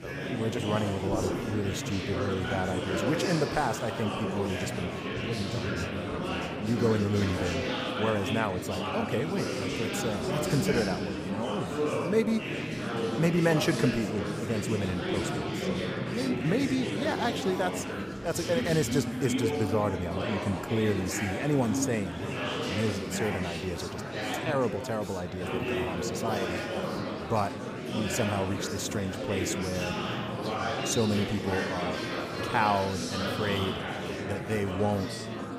we're just running with a lot of really stupid, really bad ideas. Which in the past, I think people would have just been like, "What are you talking about?" Like, you go in the loony bin. Whereas now it's like, "Okay, wait. Like, let's uh let's consider that one. You know, oh, well, maybe maybe men should compete with against women in pro sports. Like, maybe, maybe, yeah, actually, that's that's a, and, and it's just it's just bizarre to me. I'm like, you can clearly see anyone sane knows that certain ideas are just terrible, terrible ideas that are going to harm society, but We've somehow reached this strange place where so many people are cowed and afraid that they won't